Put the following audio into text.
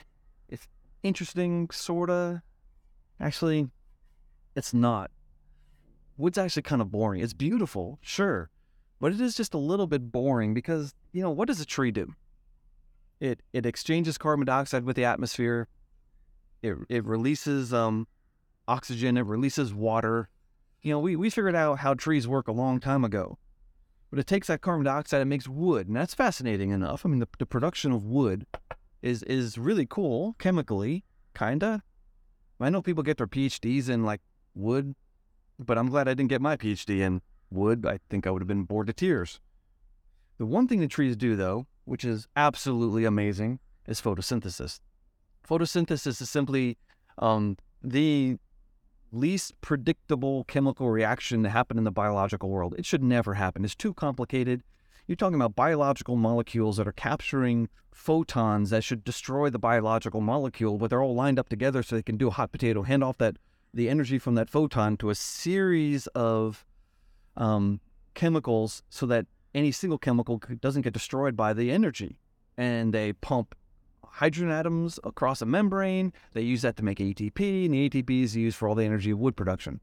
It's interesting, sort of. Actually, it's not. Wood's actually kind of boring. It's beautiful, sure. But it is just a little bit boring because, you know, what does a tree do? It, it exchanges carbon dioxide with the atmosphere, it, it releases um, oxygen, it releases water. You know, we, we figured out how trees work a long time ago. But it takes that carbon dioxide and makes wood, and that's fascinating enough. I mean, the, the production of wood is is really cool chemically, kinda. I know people get their PhDs in like wood, but I'm glad I didn't get my PhD in wood. I think I would have been bored to tears. The one thing the trees do, though, which is absolutely amazing, is photosynthesis. Photosynthesis is simply um, the least predictable chemical reaction to happen in the biological world. it should never happen. It's too complicated. You're talking about biological molecules that are capturing photons that should destroy the biological molecule but they're all lined up together so they can do a hot potato hand off that the energy from that photon to a series of um, chemicals so that any single chemical doesn't get destroyed by the energy and they pump hydrogen atoms across a membrane, they use that to make ATP, and the ATP is used for all the energy of wood production.